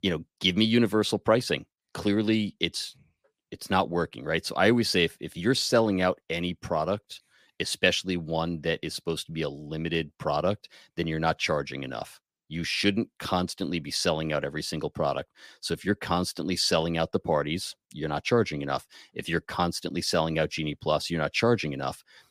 you know give me universal pricing clearly it's it's not working right so i always say if, if you're selling out any product especially one that is supposed to be a limited product then you're not charging enough you shouldn't constantly be selling out every single product. So, if you're constantly selling out the parties, you're not charging enough. If you're constantly selling out Genie Plus, you're not charging enough.